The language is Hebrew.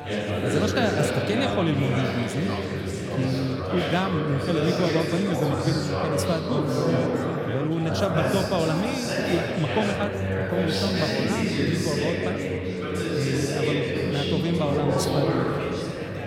אז, זה לא שת, אז אתה כן יכול ללמוד מדיסני, כי הוא גם מומחה למיקרו הבעות פנים, ובמקביל הוא מומחה לשפת גוף. אבל הוא נחשב בטופ העולמי, הוא מקום אחד, מקום ראשון בעולם במיקרו הבעות פנים, אבל הוא מהטובים בעולם בשפת גוף.